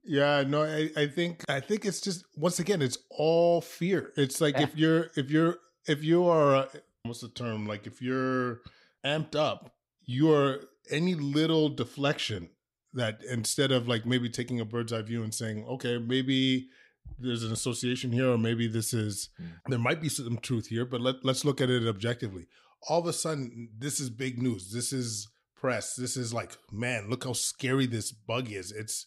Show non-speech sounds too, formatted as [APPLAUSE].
yeah, no, I, I think I think it's just once again, it's all fear. It's like [LAUGHS] if you're if you're if you are uh, what's the term? Like if you're amped up, you are any little deflection that instead of like maybe taking a bird's eye view and saying okay maybe there's an association here or maybe this is there might be some truth here but let, let's look at it objectively all of a sudden this is big news this is press this is like man look how scary this bug is it's